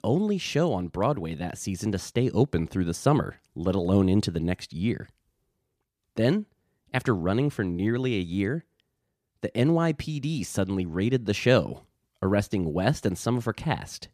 only show on Broadway that season to stay open through the summer, let alone into the next year. Then, after running for nearly a year, the NYPD suddenly raided the show, arresting West and some of her cast.